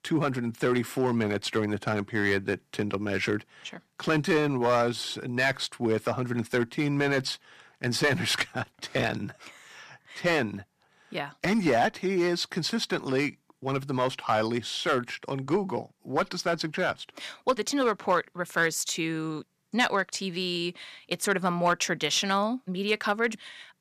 minutes during the time period that Tyndall measured. Sure. Clinton was next with 113 minutes, and Sanders got ten. 10. Yeah. And yet he is consistently one of the most highly searched on Google. What does that suggest? Well, the Tyndall report refers to. Network TV. It's sort of a more traditional media coverage.